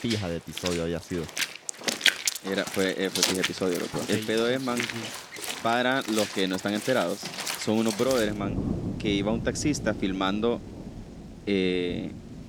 pija de episodio había sido era, fue, fue episodio. Pensé, lo el pedo es, man, para los que no están enterados, son unos brothers, man, que iba un taxista filmando eh,